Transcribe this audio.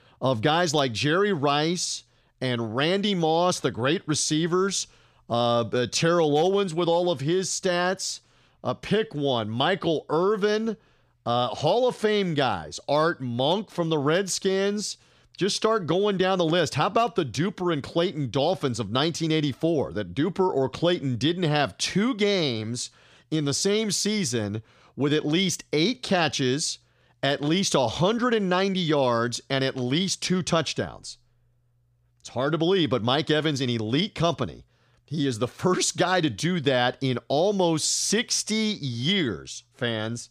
of guys like Jerry Rice and Randy Moss, the great receivers, uh, uh, Terrell Owens with all of his stats, a uh, pick one, Michael Irvin. Uh, hall of fame guys art monk from the redskins just start going down the list how about the duper and clayton dolphins of 1984 that duper or clayton didn't have two games in the same season with at least eight catches at least 190 yards and at least two touchdowns it's hard to believe but mike evans an elite company he is the first guy to do that in almost 60 years fans